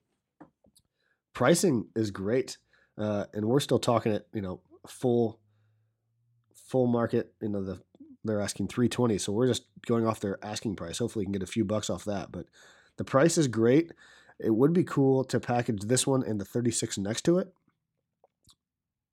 pricing is great uh, and we're still talking at you know full full market you know the, they're asking 320 so we're just going off their asking price hopefully we can get a few bucks off that but the price is great it would be cool to package this one and the 36 next to it